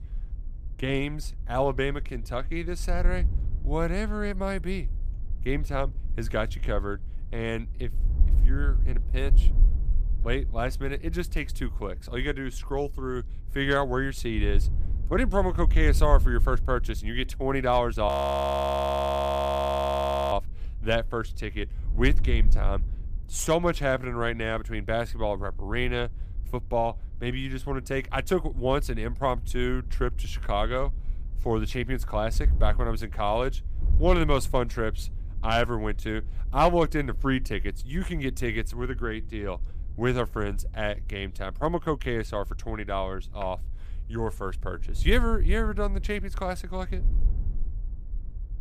games, Alabama, Kentucky this Saturday. Whatever it might be, game time has got you covered. And if if you're in a pinch, wait, last minute, it just takes two clicks. All you got to do is scroll through, figure out where your seat is, put in promo code KSR for your first purchase, and you get $20 off that first ticket with game time. So much happening right now between basketball, rep arena, football. Maybe you just want to take. I took once an impromptu trip to Chicago for the Champions Classic back when I was in college. One of the most fun trips I ever went to. I looked into free tickets. You can get tickets with a great deal. With our friends at Game Time, promo code KSR for twenty dollars off your first purchase. You ever, you ever done the Champions Classic? like it.